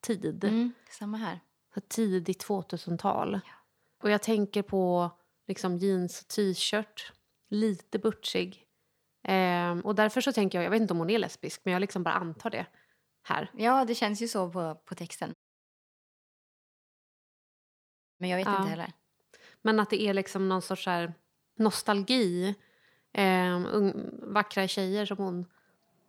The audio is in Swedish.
Mm, tidigt 2000-tal. Ja. Och Jag tänker på liksom jeans och t-shirt, lite eh, och därför så tänker Jag jag vet inte om hon är lesbisk, men jag liksom bara antar det. här. Ja, Det känns ju så på, på texten. Men jag vet ja. inte heller. Men att det är liksom någon sorts här nostalgi. Eh, ung, vackra tjejer som hon